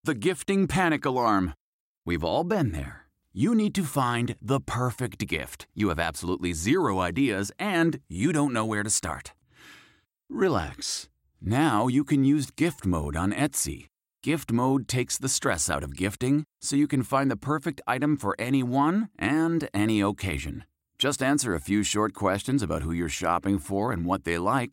the gifting panic alarm! We've all been there. You need to find the perfect gift. You have absolutely zero ideas and you don't know where to start. Relax. Now you can use gift mode on Etsy. Gift mode takes the stress out of gifting so you can find the perfect item for anyone and any occasion. Just answer a few short questions about who you're shopping for and what they